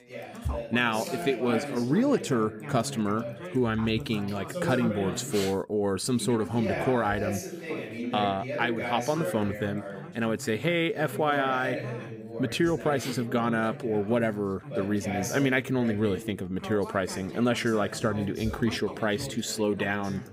Now, if it was a realtor customer who I'm making like cutting boards for or some sort of home decor item, uh, I would hop on the phone with them and I would say, Hey, FYI, material prices have gone up or whatever the reason is. I mean, I can only really think of material pricing unless you're like starting to increase your price to slow down